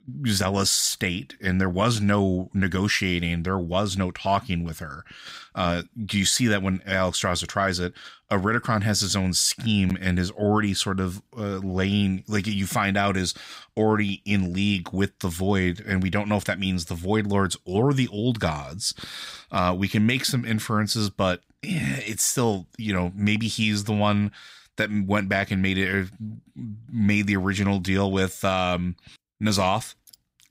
Zealous state, and there was no negotiating. There was no talking with her. Uh, do you see that when Alexstrasza tries it? A Ritocron has his own scheme and is already sort of uh, laying. Like you find out, is already in league with the Void, and we don't know if that means the Void Lords or the Old Gods. Uh, we can make some inferences, but it's still, you know, maybe he's the one that went back and made it, made the original deal with. Um, Nazoth.